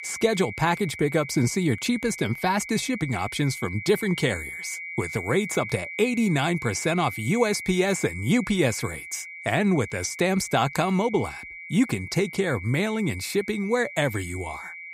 Schedule package pickups and see your cheapest and fastest shipping options from different carriers. With rates up to 89% off USPS and UPS rates. And with the Stamps.com mobile app, you can take care of mailing and shipping wherever you are.